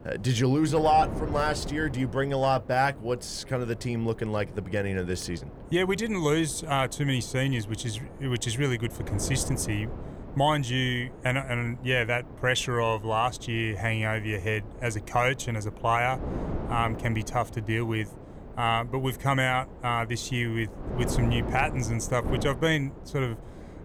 Uh, did you lose a lot from last year? Do you bring a lot back? What's kind of the team looking like at the beginning of this season? Yeah, we didn't lose uh, too many seniors, which is which is really good for consistency, mind you. And and yeah, that pressure of last year hanging over your head as a coach and as a player um, can be tough to deal with. Uh, but we've come out uh, this year with with some new patterns and stuff, which I've been sort of